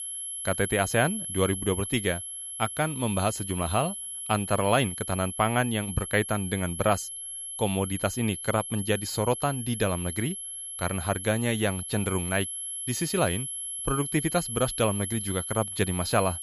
KTT ASEAN 2023 akan membahas sejumlah hal antara lain ketahanan pangan yang berkaitan dengan beras komoditas ini kerap menjadi sorotan di dalam negeri karena harganya yang cenderung naik. Di sisi lain, produktivitas beras dalam negeri juga kerap jadi masalah.